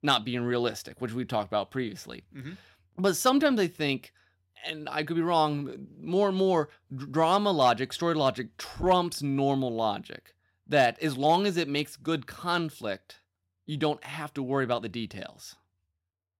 not being realistic, which we've talked about previously. Mm-hmm. But sometimes I think, and I could be wrong, more and more, drama logic, story logic trumps normal logic. That as long as it makes good conflict, you don't have to worry about the details